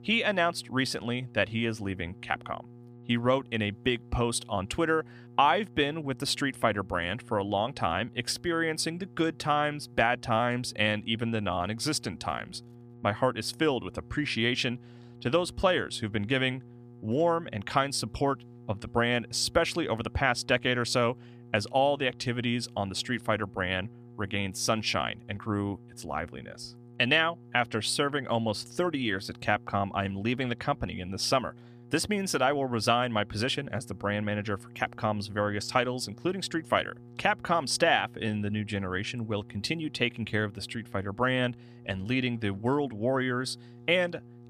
he announced recently that he is leaving Capcom. He wrote in a big post on Twitter, I've been with the Street Fighter brand for a long time, experiencing the good times, bad times, and even the non existent times. My heart is filled with appreciation to those players who've been giving warm and kind support of the brand, especially over the past decade or so, as all the activities on the Street Fighter brand regained sunshine and grew its liveliness. And now, after serving almost 30 years at Capcom, I'm leaving the company in the summer this means that i will resign my position as the brand manager for capcom's various titles including street fighter capcom's staff in the new generation will continue taking care of the street fighter brand and leading the world warriors and